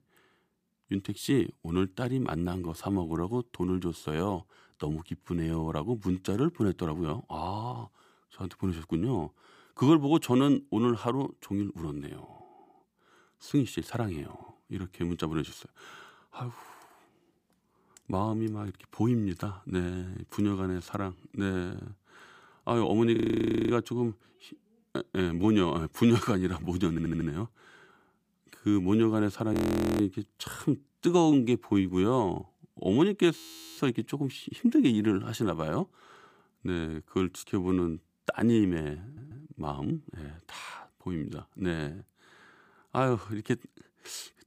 윤택 씨 오늘 딸이 만난 거사 먹으라고 돈을 줬어요 너무 기쁘네요라고 문자를 보냈더라고요 아 저한테 보내셨군요 그걸 보고 저는 오늘 하루 종일 울었네요 승희 씨 사랑해요 이렇게 문자 보내셨어요 아휴 마음이 막 이렇게 보입니다 네 부녀간의 사랑 네 아유 어머니가 조금 에 네, 모녀, 부녀가 아니라 모녀네요. 그 모녀 간의 사랑이 이렇게 참 뜨거운 게 보이고요. 어머니께서 이렇게 조금 힘들게 일을 하시나 봐요. 네, 그걸 지켜보는 따님의 마음, 예, 네, 다 보입니다. 네. 아유, 이렇게